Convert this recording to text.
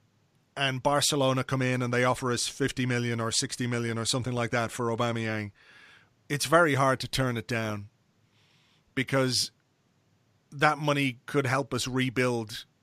and Barcelona come in and they offer us 50 million or 60 million or something like that for Aubameyang, it's very hard to turn it down because that money could help us rebuild